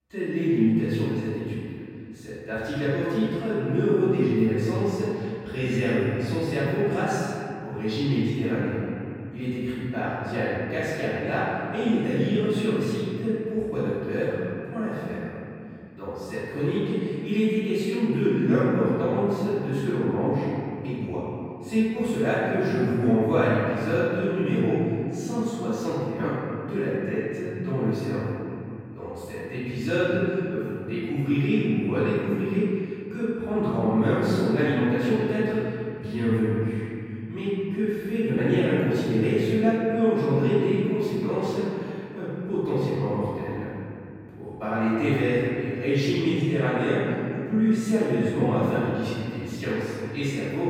les limitations de cette étude. Cet article a pour titre Neurodégénérescence, préserver son cerveau grâce au régime méditerranéen. Il est écrit par Diane Cassiarella et il est à lire sur le site pourquoidocteur.fr. Dans cette chronique, il a été question de l'importance de ce que l'on mange et bois. C'est pour cela que je vous renvoie à l'épisode numéro 161 de La tête dans le cerveau. Dans cet épisode, vous découvrirez ou redécouvrirez que prendre en main son alimentation peut être bienvenue, mais que fait de manière inconsidérée, cela peut engendrer des conséquences potentiellement mortelles pour parler thé vert et régime méditerranéen ou plus sérieusement afin de discuter science et cerveau,